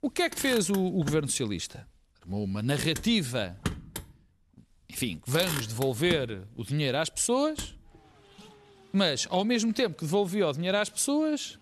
O que é que fez o, o governo socialista? Armou uma narrativa, enfim, vamos devolver o dinheiro às pessoas, mas, ao mesmo tempo que devolvia o dinheiro às pessoas,